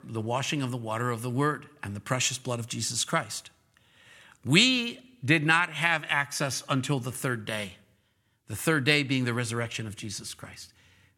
the washing of the water of the word and the precious blood of Jesus Christ we did not have access until the third day. The third day being the resurrection of Jesus Christ.